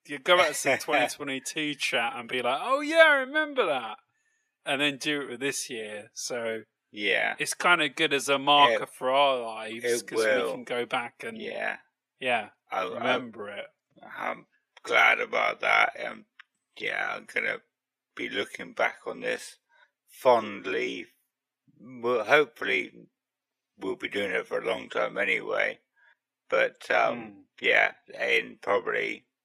to the 2022 chat and be like oh yeah i remember that and then do it with this year so yeah it's kind of good as a marker it, for our lives because we can go back and yeah yeah I'll, remember I'll, it i'm glad about that and um, yeah i'm gonna be looking back on this fondly well, hopefully we'll be doing it for a long time anyway, but um, mm. yeah, in probably